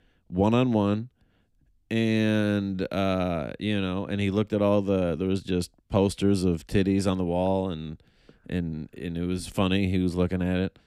one-on-one and uh you know and he looked at all the there was just posters of titties on the wall and and, and it was funny he was looking at it